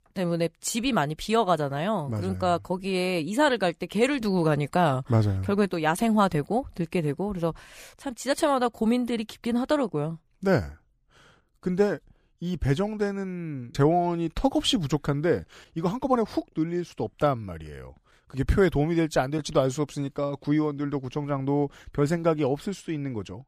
때문에 집이 많이 비어가잖아요. 맞아요. 그러니까 거기에 이사를 갈때 개를 두고 가니까 결국 에또 야생화되고 들게 되고 그래서 참 지자체마다 고민들이 깊긴 하더라고요. 네, 근데 이 배정되는 재원이 턱없이 부족한데, 이거 한꺼번에 훅 늘릴 수도 없단 다 말이에요. 그게 표에 도움이 될지 안 될지도 알수 없으니까, 구의원들도 구청장도 별 생각이 없을 수도 있는 거죠.